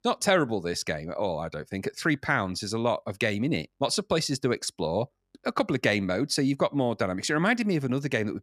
Not terrible this game at all, I don't think. At three pounds, there's a lot of game in it. Lots of places to explore. A couple of game modes, so you've got more dynamics. It reminded me of another game that we